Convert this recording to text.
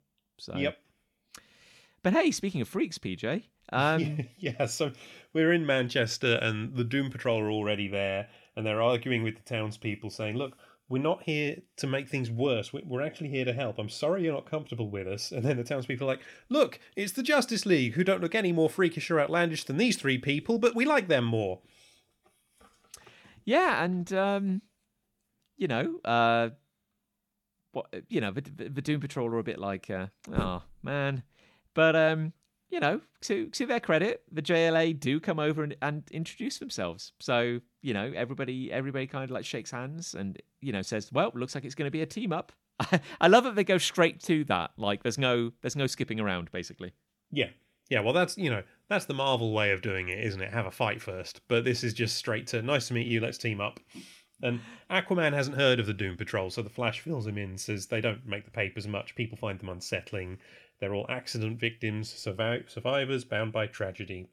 So. Yep. But hey, speaking of freaks, PJ. Um Yeah, so we're in Manchester, and the Doom Patrol are already there, and they're arguing with the townspeople, saying, "Look." we're not here to make things worse we're actually here to help i'm sorry you're not comfortable with us and then the townspeople are like look it's the justice league who don't look any more freakish or outlandish than these three people but we like them more yeah and um you know uh what you know the, the doom patrol are a bit like uh oh man but um you know to to their credit the jla do come over and, and introduce themselves so you know everybody everybody kind of like shakes hands and you know says well looks like it's going to be a team up i love that they go straight to that like there's no there's no skipping around basically yeah yeah well that's you know that's the marvel way of doing it isn't it have a fight first but this is just straight to nice to meet you let's team up and aquaman hasn't heard of the doom patrol so the flash fills him in says they don't make the papers much people find them unsettling they're all accident victims, survivors bound by tragedy,